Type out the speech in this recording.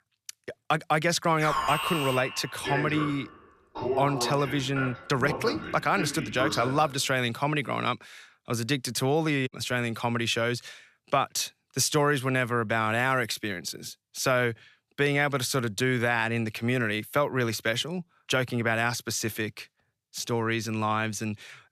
I, I guess growing up I couldn't relate to comedy on television directly like I understood the jokes I loved Australian comedy growing up I was addicted to all the Australian comedy shows but the stories were never about our experiences so being able to sort of do that in the community felt really special joking about our specific stories and lives and